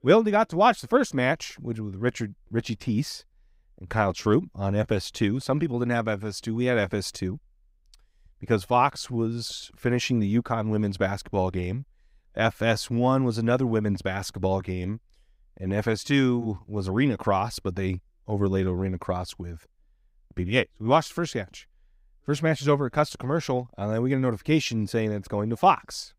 we only got to watch the first match, which was with Richard, Richie Teese and Kyle Troop on FS2. Some people didn't have FS2. We had FS2 because Fox was finishing the Yukon women's basketball game. FS1 was another women's basketball game. And FS2 was arena cross, but they overlaid arena cross with BBA. So we watched the first match. First match is over at Custom Commercial, and then we get a notification saying that it's going to Fox.